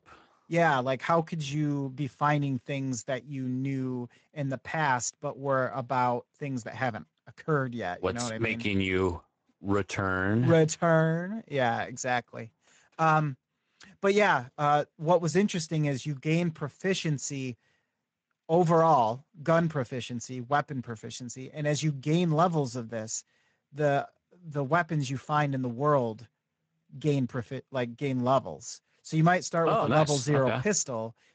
Yeah. Like, how could you be finding things that you knew in the past but were about things that haven't occurred yet? What's you know what I making mean? you... Return. Return. Yeah, exactly. Um, but yeah, uh, what was interesting is you gain proficiency overall gun proficiency, weapon proficiency, and as you gain levels of this, the the weapons you find in the world gain profit like gain levels. So you might start with oh, a level nice. zero okay. pistol,